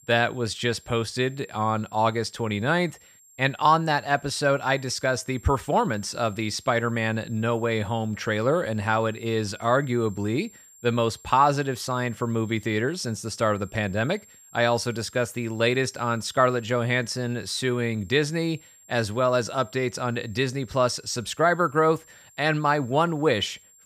that was just posted on August 29th. And on that episode, I discuss the performance of the Spider Man No Way Home trailer and how it is arguably. The most positive sign for movie theaters since the start of the pandemic. I also discussed the latest on Scarlett Johansson suing Disney, as well as updates on Disney Plus subscriber growth and my one wish